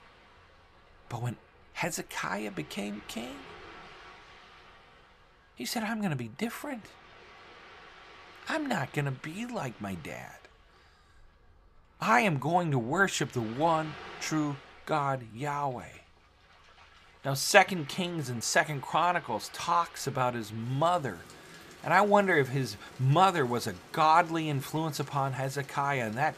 But when Hezekiah became king, he said I'm going to be different. I'm not going to be like my dad. I am going to worship the one true God, Yahweh. Now 2 Kings and 2 Chronicles talks about his mother. And I wonder if his mother was a godly influence upon Hezekiah and that